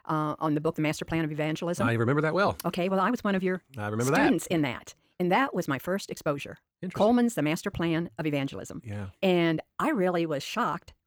uh, on the book The Master Plan of Evangelism? I remember that well. Okay. Well, I was one of your I remember students that students in that, and that was my first exposure. Interesting. Coleman's The Master Plan of Evangelism. Yeah, and i really was shocked